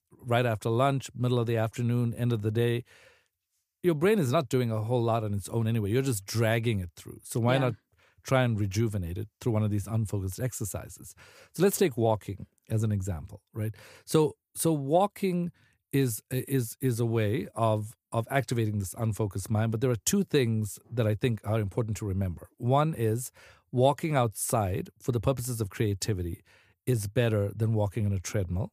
right after lunch middle of the afternoon end of the day your brain is not doing a whole lot on its own anyway you're just dragging it through so why yeah. not try and rejuvenate it through one of these unfocused exercises so let's take walking as an example right so so walking is is is a way of of activating this unfocused mind but there are two things that i think are important to remember one is walking outside for the purposes of creativity is better than walking on a treadmill